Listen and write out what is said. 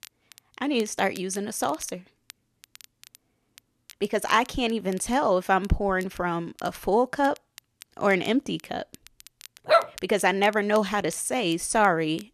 I need to start using a saucer. Because I can't even tell if I'm pouring from a full cup. Or an empty cup because I never know how to say, Sorry,